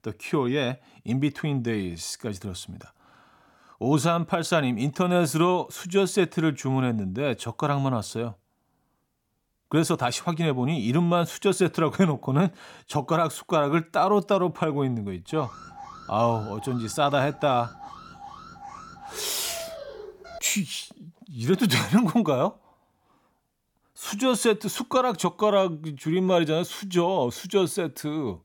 Cure의 'In Between Days'까지 들었습니다. 오삼팔사님 인터넷으로 수저 세트를 주문했는데 젓가락만 왔어요. 그래서 다시 확인해보니, 이름만 수저 세트라고 해놓고는 젓가락, 숟가락을 따로따로 따로 팔고 있는 거 있죠? 아우, 어쩐지 싸다 했다. 이래도 되는 건가요? 수저 세트, 숟가락, 젓가락 줄임말이잖아요? 수저, 수저 세트.